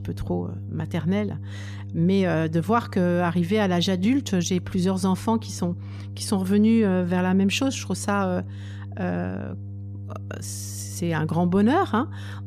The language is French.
peu trop maternelle mais euh, de voir que arrivé à l'âge adulte j'ai plusieurs enfants qui sont qui sont revenus euh, vers la même chose je trouve ça euh, euh, c'est un grand bonheur hein.